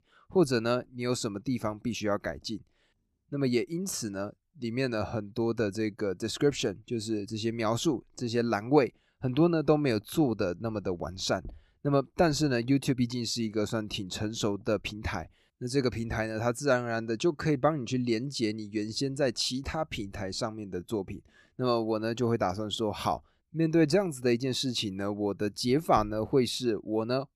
，或者呢你有什么地方必须要改进。那么也因此呢，里面的很多的这个 description 就是这些描述这些栏位，很多呢都没有做的那么的完善。那么但是呢，YouTube 毕竟是一个算挺成熟的平台。那这个平台呢，它自然而然的就可以帮你去连接你原先在其他平台上面的作品。那么我呢就会打算说，好，面对这样子的一件事情呢，我的解法呢会是我呢